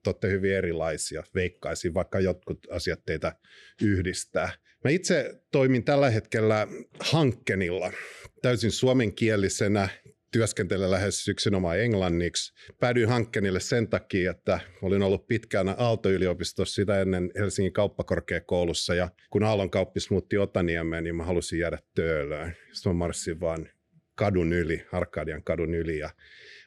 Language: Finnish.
Totta hyvin erilaisia, veikkaisin, vaikka jotkut asiat teitä yhdistää. Mä itse toimin tällä hetkellä hankkenilla täysin suomenkielisenä, työskentelen lähes syksyn omaa englanniksi. Päädyin hankkenille sen takia, että olin ollut pitkään aalto sitä ennen Helsingin kauppakorkeakoulussa. Ja kun Aallon kauppis muutti Otaniemeen, niin mä halusin jäädä töölöön. Sitten mä marssin vaan kadun yli, Arkadian kadun yli ja